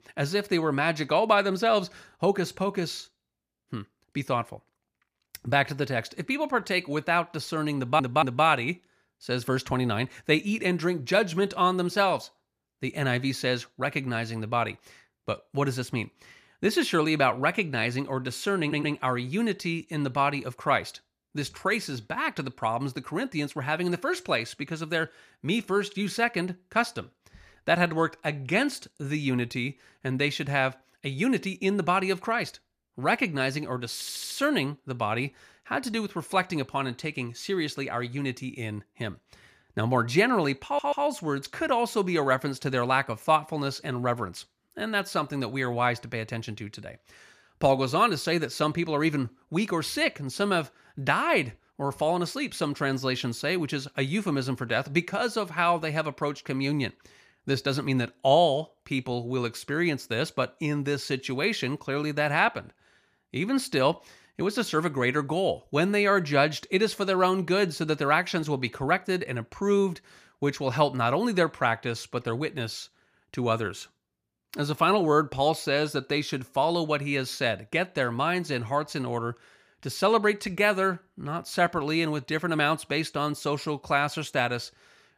as if they were magic all by themselves? Hocus pocus. Hmm. Be thoughtful. Back to the text. If people partake without discerning the body, says verse 29, they eat and drink judgment on themselves. The NIV says, recognizing the body. But what does this mean? This is surely about recognizing or discerning our unity in the body of Christ. This traces back to the problems the Corinthians were having in the first place because of their me first, you second custom. That had worked against the unity, and they should have a unity in the body of Christ. Recognizing or discerning the body had to do with reflecting upon and taking seriously our unity in Him. Now, more generally, Paul's words could also be a reference to their lack of thoughtfulness and reverence, and that's something that we are wise to pay attention to today. Paul goes on to say that some people are even weak or sick, and some have died. Or fallen asleep, some translations say, which is a euphemism for death, because of how they have approached communion. This doesn't mean that all people will experience this, but in this situation, clearly that happened. Even still, it was to serve a greater goal. When they are judged, it is for their own good, so that their actions will be corrected and approved, which will help not only their practice, but their witness to others. As a final word, Paul says that they should follow what he has said, get their minds and hearts in order to celebrate together not separately and with different amounts based on social class or status